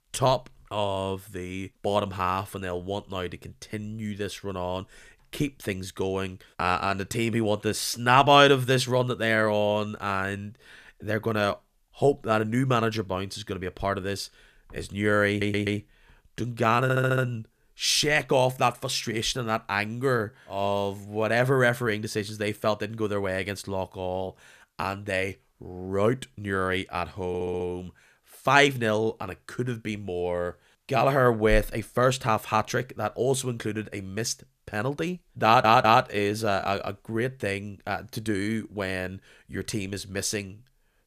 top of the bottom half, and they'll want now to continue this run on. Keep things going. Uh, and the team who want to snap out of this run that they're on, and they're going to hope that a new manager bounce is going to be a part of this, is Nuri. Dungannon shake off that frustration and that anger of whatever refereeing decisions they felt didn't go their way against Lockall, and they rout Nuri at home. 5 0, and it could have been more. Gallagher with a first half hat trick that also included a missed penalty that is a, a great thing uh, to do when your team is missing